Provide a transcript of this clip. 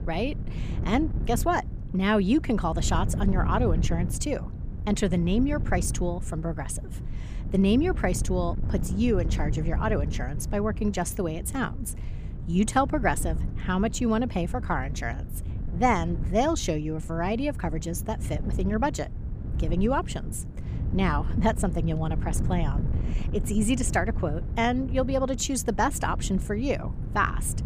right? And guess what? Now you can call the shots on your auto insurance too. Enter the Name Your Price tool from Progressive. The Name Your Price tool puts you in charge of your auto insurance by working just the way it sounds. You tell Progressive how much you want to pay for car insurance. Then they'll show you a variety of coverages that fit within your budget, giving you options. Now, that's something you'll want to press play on. It's easy to start a quote, and you'll be able to choose the best option for you fast.